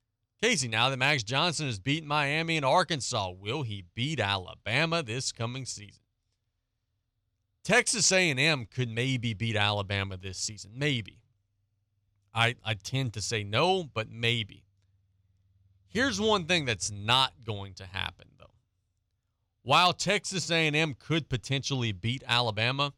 Casey, now that Max Johnson has beaten Miami and Arkansas, will he beat Alabama this coming season? Texas A&M could maybe beat Alabama this season. Maybe. I, I tend to say no, but maybe. Here's one thing that's not going to happen, though. While Texas A&M could potentially beat Alabama,